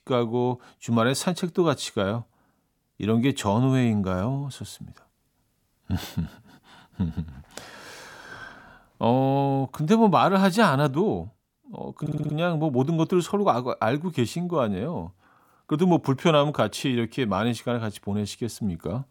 가고 주말에 산책도 같이 가요. 이런 게 전우회인가요? 썼습니다 어, 근데 뭐 말을 하지 않아도 어, 그냥 뭐 모든 것들을 서로 아, 알고 계신 거 아니에요? 그래도 뭐불편하면 같이 이렇게 많은 시간을 같이 보내시겠습니까?